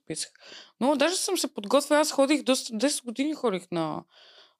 Но даже съм се подготвила, аз ходих доста 10 години, ходих на...